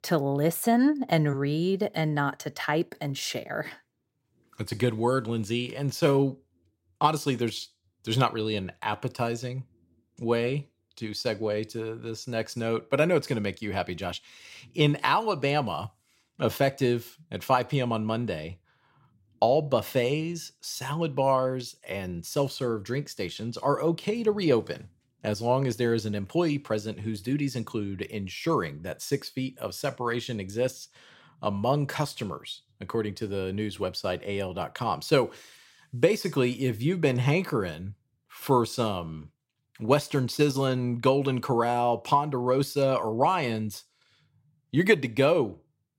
to listen and read and not to type and share. That's a good word, Lindsay. And so, honestly, there's there's not really an appetizing way to segue to this next note, but I know it's going to make you happy, Josh. In Alabama, effective at 5 p.m. on Monday, all buffets, salad bars, and self serve drink stations are okay to reopen as long as there is an employee present whose duties include ensuring that six feet of separation exists among customers, according to the news website al.com. So basically, if you've been hankering, for some Western Sizzlin, Golden Corral, Ponderosa, or Ryan's, you're good to go